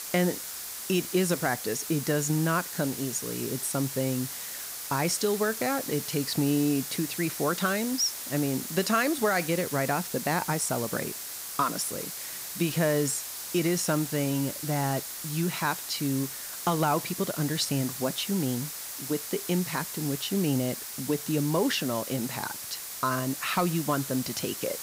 And it is a practice. It does not come easily. It's something I still work at. It takes me two, three, four times. I mean, the times where I get it right off the bat, I celebrate, honestly, because it is something that you have to allow people to understand what you mean with the impact in which you mean it, with the emotional impact on how you want them to take